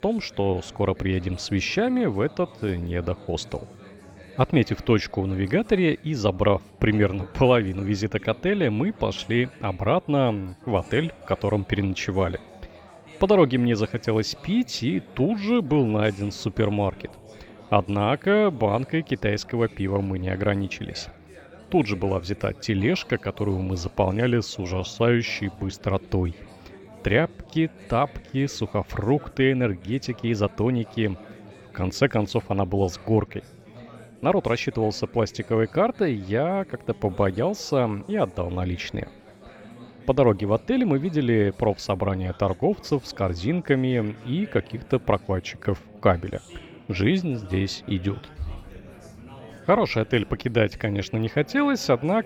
том, что скоро приедем с вещами в этот недохостел. Отметив точку в навигаторе и забрав примерно половину визита к отелю, мы пошли обратно в отель, в котором переночевали. По дороге мне захотелось пить, и тут же был найден супермаркет. Однако банкой китайского пива мы не ограничились. Тут же была взята тележка, которую мы заполняли с ужасающей быстротой. Тряпки, тапки, сухофрукты, энергетики, изотоники. В конце концов, она была с горкой. Народ рассчитывался пластиковой картой, я как-то побоялся и отдал наличные. По дороге в отель мы видели профсобрание торговцев с корзинками и каких-то прокладчиков кабеля. Жизнь здесь идет. Хороший отель покидать, конечно, не хотелось,